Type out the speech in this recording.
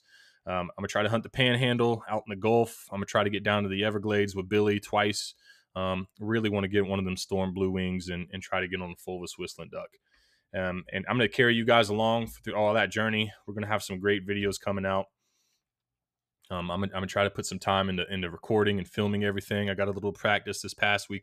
um, i'm going to try to hunt the panhandle out in the gulf i'm going to try to get down to the everglades with billy twice um, really want to get one of them storm blue wings and and try to get on the fulvous whistling duck um, and i'm going to carry you guys along through all that journey we're going to have some great videos coming out um, I'm going to try to put some time into, into recording and filming everything. I got a little practice this past